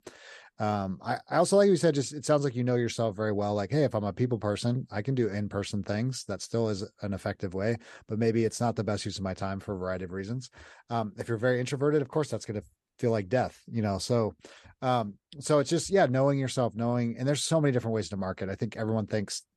Um, I, I also, like you said, just it sounds like you know yourself very well. Like, hey, if I'm a people person, I can do in person things. That still is an effective way, but maybe it's not the best use of my time for a variety of reasons. Um, if you're very introverted, of course, that's going to, feel like death, you know. So, um, so it's just, yeah, knowing yourself, knowing, and there's so many different ways to market. I think everyone thinks